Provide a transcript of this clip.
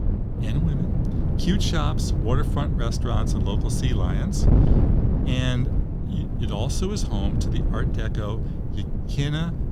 and women, cute shops, waterfront restaurants and local sea lions. And it also is home to the Art Deco Yakinna